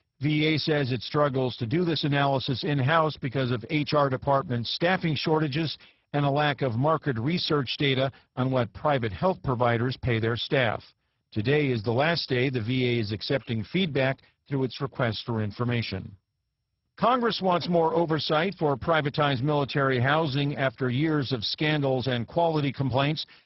VA says it struggles to do this analysis in-house because of HR department staffing shortages. And a lack of market research data on what private health providers pay their staff. Today is the last day the VA is accepting feedback through its request for information. Congress wants more oversight for privatized military housing after years of scandals and quality complaints.